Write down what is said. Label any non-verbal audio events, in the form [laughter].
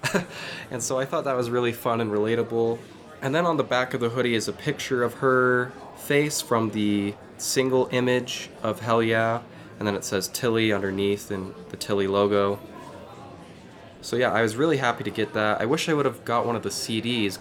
[laughs] and so I thought that was really fun and relatable. And then on the back of the hoodie is a picture of her face from the single image of Hell Yeah. And then it says Tilly underneath and the Tilly logo. So yeah, I was really happy to get that. I wish I would have got one of the CDs,